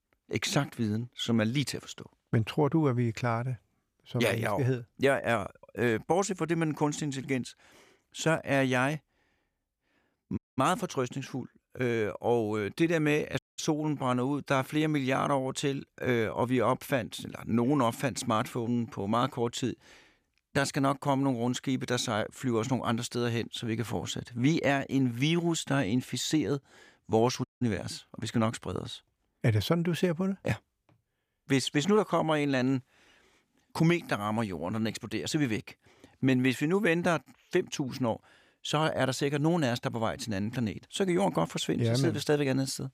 Eksakt viden, som er lige til at forstå. Men tror du, at vi er klar det? Ja, jeg er. Bortset for det med den intelligens, Så er jeg Meget fortrøstningsfuld Og det der med at solen brænder ud Der er flere milliarder år til Og vi opfandt, eller nogen opfandt smartphonen på meget kort tid Der skal nok komme nogle rundskibe Der flyver os nogle andre steder hen Så vi kan fortsætte Vi er en virus der er inficeret vores univers Og vi skal nok sprede os Er det sådan du ser på det? Ja, hvis, hvis nu der kommer en eller anden Komet der rammer jorden og den eksploderer Så er vi væk men hvis vi nu venter 5.000 år, så er der sikkert nogen af os, der er på vej til en anden planet. Så kan jorden godt forsvinde, ja, men... så sidder vi stadigvæk andet sted.